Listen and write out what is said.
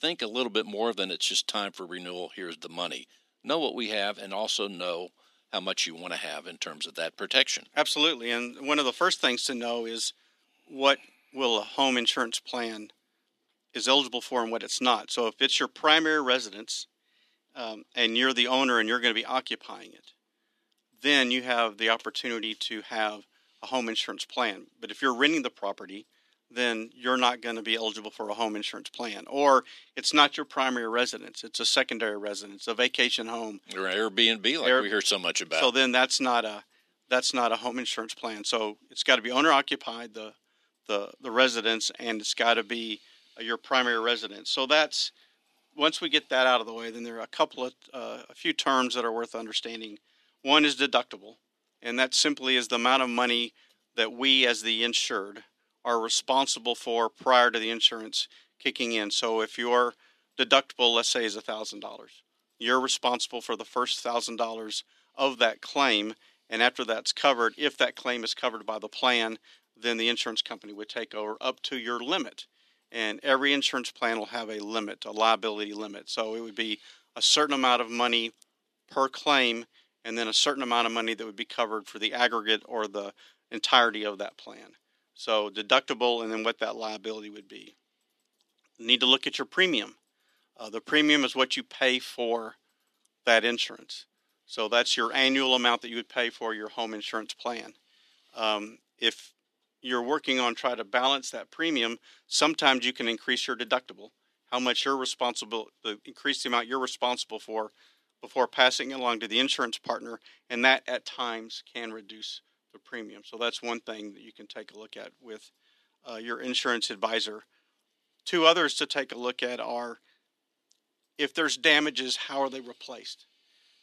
a little bit more than it's just time for renewal, here's the money. Know what we have, and also know how much you want to have in terms of that protection. Absolutely, And one of the first things to know is what will a home insurance plan is eligible for and what it's not. So if it's your primary residence, um, and you're the owner, and you're going to be occupying it. Then you have the opportunity to have a home insurance plan. But if you're renting the property, then you're not going to be eligible for a home insurance plan, or it's not your primary residence. It's a secondary residence, a vacation home, or Airbnb, like Air, we hear so much about. So then that's not a that's not a home insurance plan. So it's got to be owner occupied, the the the residence, and it's got to be your primary residence. So that's once we get that out of the way then there are a couple of uh, a few terms that are worth understanding one is deductible and that simply is the amount of money that we as the insured are responsible for prior to the insurance kicking in so if your deductible let's say is $1000 you're responsible for the first $1000 of that claim and after that's covered if that claim is covered by the plan then the insurance company would take over up to your limit and every insurance plan will have a limit, a liability limit. So it would be a certain amount of money per claim, and then a certain amount of money that would be covered for the aggregate or the entirety of that plan. So deductible, and then what that liability would be. You need to look at your premium. Uh, the premium is what you pay for that insurance. So that's your annual amount that you would pay for your home insurance plan. Um, if you're working on try to balance that premium. sometimes you can increase your deductible, how much you're responsible, increase the amount you're responsible for before passing it along to the insurance partner, and that at times can reduce the premium. so that's one thing that you can take a look at with uh, your insurance advisor. two others to take a look at are if there's damages, how are they replaced?